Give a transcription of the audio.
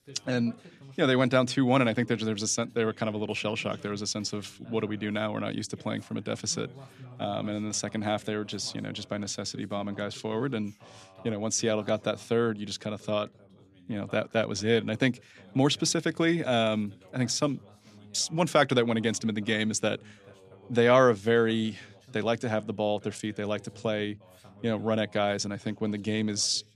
and. You know, they went down 2 1, and I think there was a sense, they were kind of a little shell shock. There was a sense of, what do we do now? We're not used to playing from a deficit. Um, and in the second half, they were just, you know, just by necessity bombing guys forward. And, you know, once Seattle got that third, you just kind of thought, you know, that, that was it. And I think more specifically, um, I think some, one factor that went against them in the game is that they are a very, they like to have the ball at their feet. They like to play, you know, run at guys. And I think when the game is,